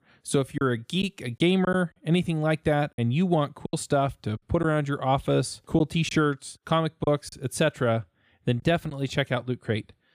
So if you're a geek, a gamer, anything like that and you want cool stuff to put around your office, cool t-shirts, comic books, etc, then definitely check out Loot Crate.